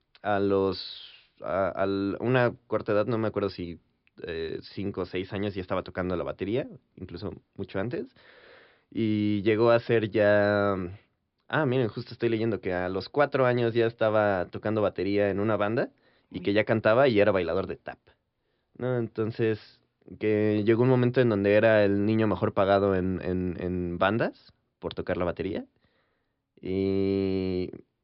a los, a, a una cuarta edad, no me acuerdo si eh, cinco o seis años, ya estaba tocando la batería, incluso mucho antes. Y llegó a ser ya, ah, miren, justo estoy leyendo que a los cuatro años ya estaba tocando batería en una banda y que ya cantaba y era bailador de tap. ¿no? Entonces, que llegó un momento en donde era el niño mejor pagado en, en, en bandas por tocar la batería. Y,